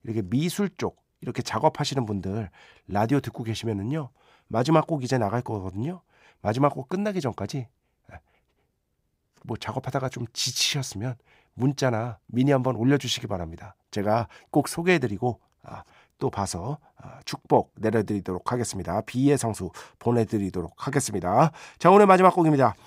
이렇게 미술 쪽 이렇게 작업하시는 분들 라디오 듣고 계시면은요. 마지막 곡 이제 나갈 거거든요. 마지막 곡 끝나기 전까지 뭐 작업하다가 좀 지치셨으면 문자나 미니 한번 올려주시기 바랍니다. 제가 꼭 소개해드리고 아또 봐서 축복 내려드리도록 하겠습니다. 비의 성수 보내드리도록 하겠습니다. 자, 오늘 마지막 곡입니다.